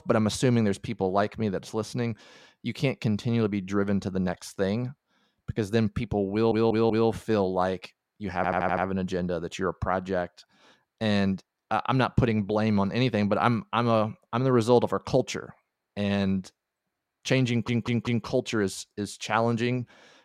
but i'm assuming there's people like me that's listening you can't continually be driven to the next thing because then people will feel like you have an agenda that you're a project and i'm not putting blame on anything but i'm i'm a i'm the result of our culture and Changing culture is is challenging,